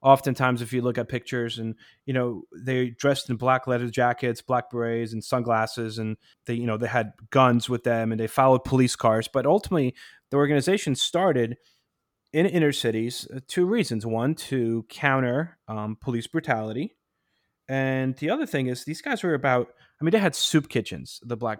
oftentimes, if you look at pictures, and you know, they dressed in black leather jackets, black berets, and sunglasses, and they, you know, they had guns with them, and they followed police cars. But ultimately, the organization started in inner cities. Uh, two reasons: one, to counter um, police brutality, and the other thing is, these guys were about. I mean, they had soup kitchens. The Black